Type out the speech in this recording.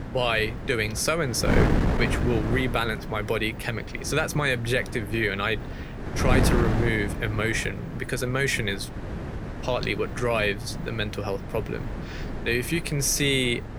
By doing so and so, which will rebalance my body chemically. So that's my objective view. And I try to remove emotion because emotion is partly what drives the mental health problem. So if you can see